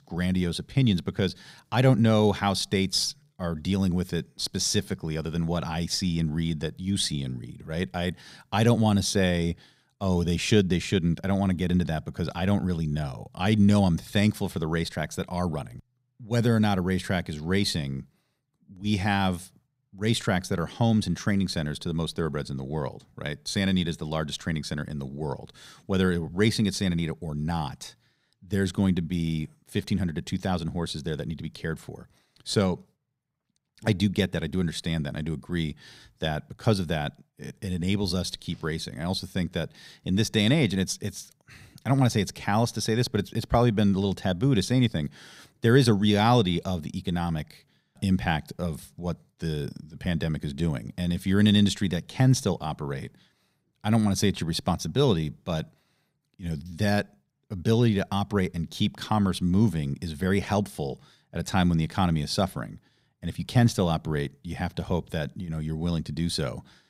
grandiose opinions because I don't know how states are dealing with it specifically, other than what I see and read that you see and read, right? I, I don't want to say. Oh, they should, they shouldn't. I don't want to get into that because I don't really know. I know I'm thankful for the racetracks that are running. Whether or not a racetrack is racing, we have racetracks that are homes and training centers to the most thoroughbreds in the world, right? Santa Anita is the largest training center in the world. Whether racing at Santa Anita or not, there's going to be 1,500 to 2,000 horses there that need to be cared for. So, I do get that. I do understand that. And I do agree that because of that, it, it enables us to keep racing. I also think that in this day and age, and it's it's, I don't want to say it's callous to say this, but it's it's probably been a little taboo to say anything. There is a reality of the economic impact of what the the pandemic is doing. And if you're in an industry that can still operate, I don't want to say it's your responsibility, but you know that ability to operate and keep commerce moving is very helpful at a time when the economy is suffering. And if you can still operate, you have to hope that, you know, you're willing to do so.